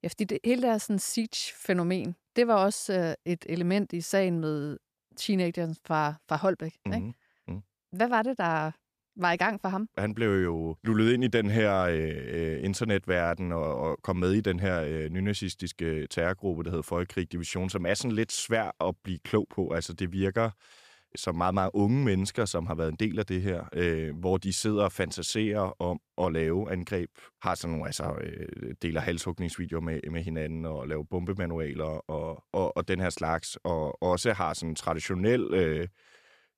ja, ikke? det hele der sådan siege fænomen. Det var også øh, et element i sagen med Teen fra fra Holbæk. Mm-hmm. Ikke? Hvad var det, der var i gang for ham? Han blev jo lullet ind i den her øh, internetverden og, og kom med i den her øh, nynazistiske terrorgruppe, der hedder Folkrig Division. som er sådan lidt svær at blive klog på. Altså, det virker som meget, meget unge mennesker, som har været en del af det her, øh, hvor de sidder og fantaserer om at lave angreb. Har sådan nogle, altså øh, deler halshugningsvideoer med, med hinanden og laver bombemanualer og, og, og den her slags. Og også har sådan en traditionel øh,